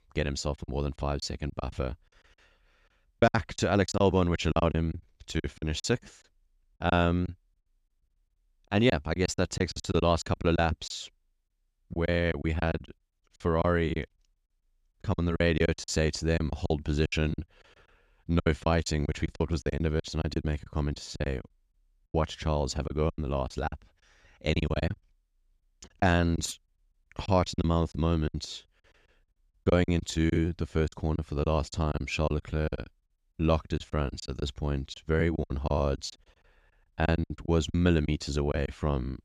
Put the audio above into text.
get himself a more than five second buffer back to Alex Albon, which allowed him to finish sixth. Um, and yeah, I guess that takes us to the last couple of laps where we had Ferrari. Come on the radio to say to them, hold position, no fighting, which we thought was the end of it. And I did make a comment to say, watch Charles have a go on the last lap anyway. And heart in the mouth moment going into the first corner for the last time, Charles Leclerc locked his fronts at this point, very worn hard and was millimeters away from.